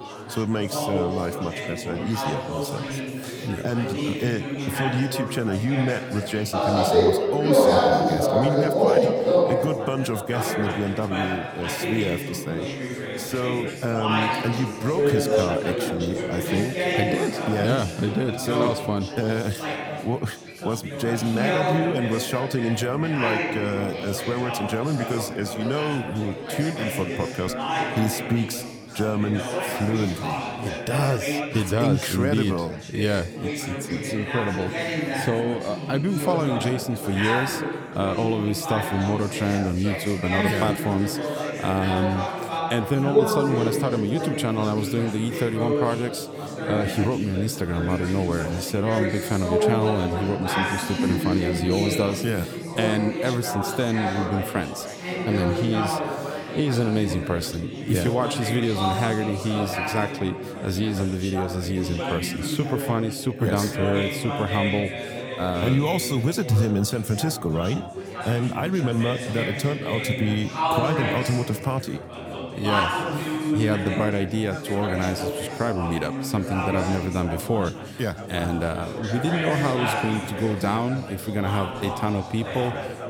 so it makes uh, life much better and easier in a sense yeah, and exactly. uh, for the youtube channel you met with jason camisa who was also mm-hmm. our guest i mean we have quite a, a good bunch of guests in the bmw uh, sphere I have I to say so um, and you broke his car actually i think i did yes. yeah i did so that was fun uh, what, was Jason mad at you and was shouting in German, like uh, swear words in German? Because, as you know, who tuned in for the podcast, he speaks. German fluently. It does. It's it does, incredible. Indeed. Yeah, it's it's it's incredible. So uh, I've been following Jason for years, uh, all of his stuff in Motor Trend on YouTube and other yeah. platforms. Um, and then all of a sudden when I started my YouTube channel and I was doing the E31 projects, uh, he wrote me on Instagram out of nowhere and he said, "Oh, I'm a big fan of your channel" and he wrote me something stupid and funny as he always does. Yeah. And ever since then we've been friends. I mean, he's he is an amazing person. If yeah. you watch his videos on Haggerty, he's exactly as he is on the videos as he is in person. Super funny, super down to earth, super humble. Um, and you also visited him in San Francisco, right? And I remember that it turned out to be quite an automotive party yeah he had the bright idea to organize a subscriber meetup something that i've never done before yeah and uh, we didn't know how it's going to go down if we're going to have a ton of people